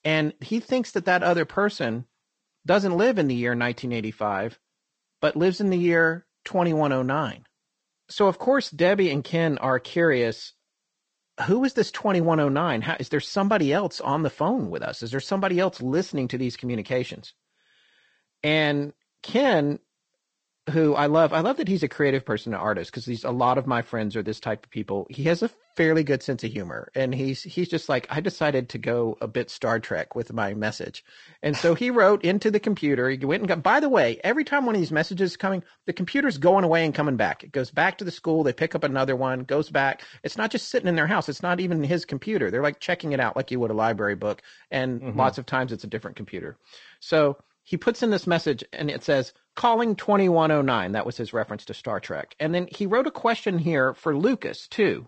and he thinks that that other person doesn't live in the year 1985 but lives in the year 2109 so of course debbie and ken are curious who is this 2109? How, is there somebody else on the phone with us? Is there somebody else listening to these communications? And Ken. Who I love I love that he's a creative person an artist because these a lot of my friends are this type of people. He has a fairly good sense of humor and he's he's just like, I decided to go a bit Star Trek with my message. and so he wrote into the computer He went and got, by the way, every time one of these messages is coming, the computer's going away and coming back. It goes back to the school, they pick up another one, goes back it's not just sitting in their house. it's not even his computer. they're like checking it out like you would a library book and mm-hmm. lots of times it's a different computer. So he puts in this message and it says, calling 2109 that was his reference to Star Trek and then he wrote a question here for Lucas too